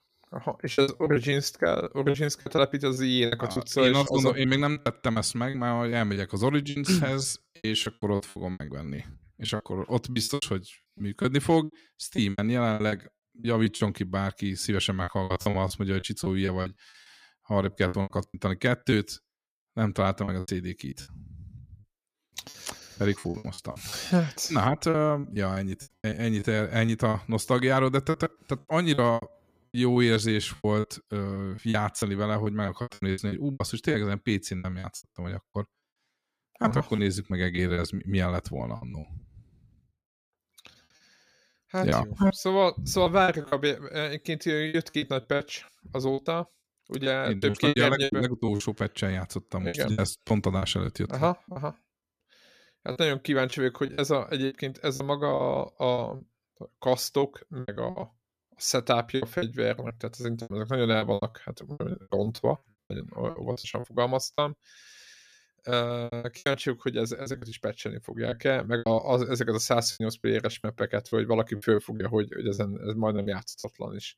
Aha, és az Origins-t kell, Origins telepít az ilyenek a cucca, Há, Én azt mondom, az a... én még nem tettem ezt meg, mert elmegyek az origins és akkor ott fogom megvenni. És akkor ott biztos, hogy működni fog. Steam-en jelenleg javítson ki bárki, szívesen meghallgatom, azt mondja, hogy Csicó Ujja vagy, ha arrébb kellett volna kattintani kettőt, nem találta meg a CD-kit pedig fórumoztam. Hát. Na hát, ja, ennyit, ennyit, ennyit a nosztalgiáról, de tehát, te, te annyira jó érzés volt játszani vele, hogy meg akartam nézni, hogy ú, basszus, tényleg ezen PC-n nem játszottam, hogy akkor. Hát aha. akkor nézzük meg egére, ez milyen lett volna annó. Hát ja. jó. Hát. szóval, szóval várjuk, egyébként jött két nagy pecs azóta, Ugye, Én most ugye jernyőbb... a legutolsó peccsen játszottam most, hogy ugye ez pont adás előtt jött. Aha, el. aha. Hát nagyon kíváncsi vagyok, hogy ez a, egyébként ez a maga a, kasztok, meg a, a setupja a fegyvernek, tehát szerintem ezek nagyon el vannak hát, rontva, nagyon óvatosan fogalmaztam. Kíváncsi vagyok, hogy ez, ezeket is pecselni fogják-e, meg a, az, ezeket a 128 PR-es hogy valaki fölfogja, hogy, hogy ezen, ez majdnem játszatotlan is.